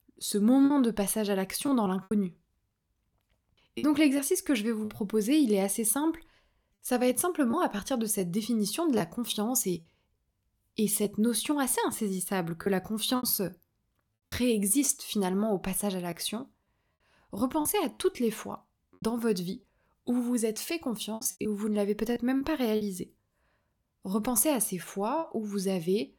ce moment de passage à l'action dans l'inconnu Et donc l'exercice que je vais vous proposer, il est assez simple. Ça va être simplement à partir de cette définition de la confiance et et cette notion assez insaisissable que la confiance préexiste finalement au passage à l'action, repensez à toutes les fois dans votre vie où vous vous êtes fait confiance et où vous ne l'avez peut-être même pas réalisé. Repensez à ces fois où vous avez